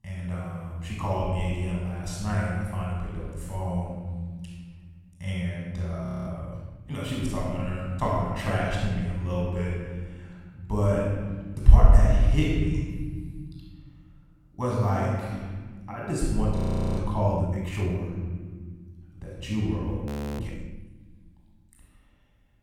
And um, she called me again last night, and I finally picked up the phone. And uh, you know, she was talking to her talking her trash to me a little bit, but the part that hit me was like, I just want to call and make sure that you were okay